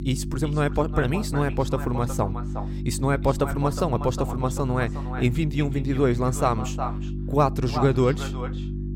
isso, por exemplo, não é posta, para mim, isso não é aposta-formação. Isso não é aposta-formação. A aposta-formação não é em 21-22 lançamos Quatro jogadores